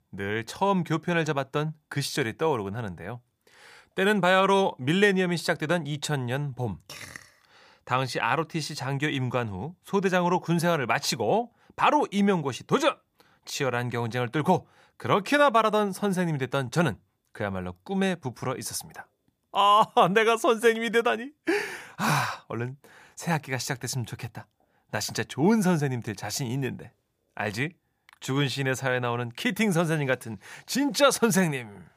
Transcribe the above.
늘 처음 교편을 잡았던 그 시절이 떠오르곤 하는데요. 때는 바야흐로 밀레니엄이 시작되던 2000년 봄. 당시 ROTC 장교 임관 후 소대장으로 군생활을 마치고 바로 임용고시 도전! 치열한 경쟁을 뚫고 그렇게나 바라던 선생님이 됐던 저는 그야말로 꿈에 부풀어 있었습니다. 아, 내가 선생님이 되다니! 아, 얼른 새학기가 시작됐으면 좋겠다. 나 진짜 좋은 선생님들 자신 있는데. 알지? 주은 시인의 사회 나오는 키팅 선생님 같은 진짜 선생님.